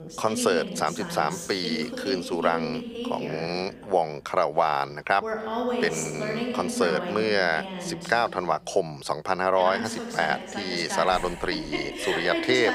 คอนเสิร์ต33ปีคืนสุรังของวงคารวานนะครับเป็นคอนเสิร์ตเมื่อ19ธันวาคม2558ที่สาราดนตรีสุริยเท